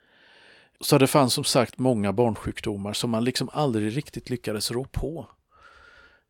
Så det fanns som sagt många barnsjukdomar som man liksom aldrig riktigt lyckades ro på.